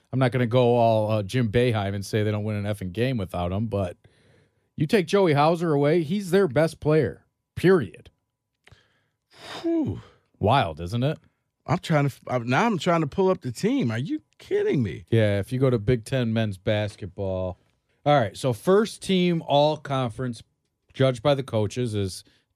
I'm not going to go all uh, Jim Boeheim and say they don't win an effing game without him. But you take Joey Hauser away, he's their best player. Period. Whew. Wild, isn't it? I'm trying to now. I'm trying to pull up the team. Are you kidding me? Yeah, if you go to Big Ten men's basketball, all right. So first team all conference, judged by the coaches, is